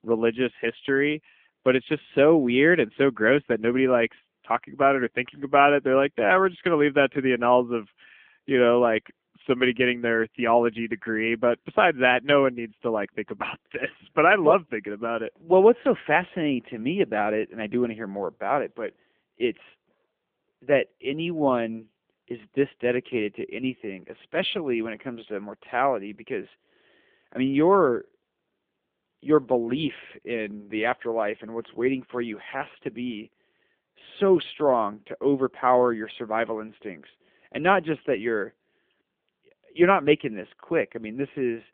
religious history But it's just so weird and so gross that nobody likes talking about it or thinking about it. They're like, yeah, we're just going to leave that to the annals of, you know, like somebody getting their theology degree. But besides that, no one needs to like think about this. But I love thinking about it. Well, what's so fascinating to me about it, and I do want to hear more about it, but it's that anyone is this dedicated to anything, especially when it comes to mortality, because, I mean, you're. Your belief in the afterlife and what's waiting for you has to be so strong to overpower your survival instincts. And not just that you're you're not making this quick. I mean, this is